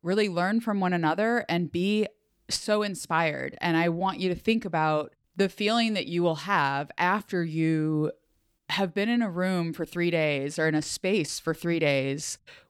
really learn from one another and be so inspired. And I want you to think about the feeling that you will have after you have been in a room for three days or in a space for three days